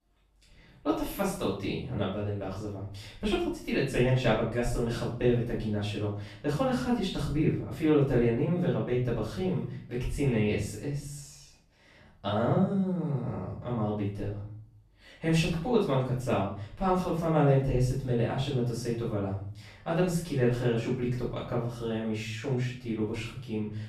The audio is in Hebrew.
לא תפסת אותי, ענה באדן באכזבה. פשוט רציתי לציין שאבא גסר מחבב את הגינה שלו. לכל אחד יש תחביב, אפילו לתליינים ורבי